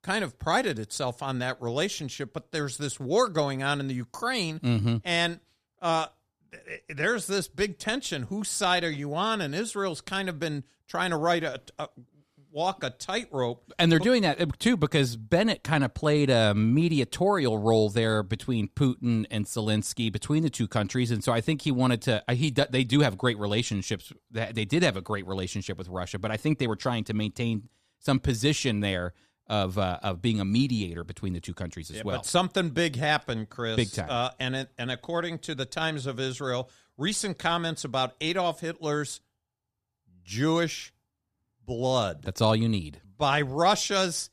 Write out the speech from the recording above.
kind of prided itself on that relationship but there's this war going on in the ukraine mm-hmm. and uh, there's this big tension whose side are you on and israel's kind of been trying to write a, a Walk a tightrope, and they're doing that too because Bennett kind of played a mediatorial role there between Putin and Zelensky, between the two countries, and so I think he wanted to. He they do have great relationships. They did have a great relationship with Russia, but I think they were trying to maintain some position there of uh, of being a mediator between the two countries as yeah, well. But something big happened, Chris. Big time, uh, and it, and according to the Times of Israel, recent comments about Adolf Hitler's Jewish. Blood. That's all you need. By Russia's